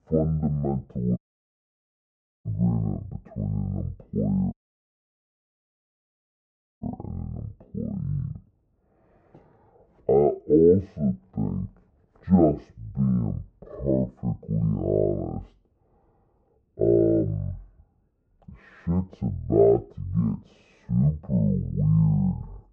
fundamental agreement between an employer and an employee i also think just being perfectly honest um shit's about to get super weird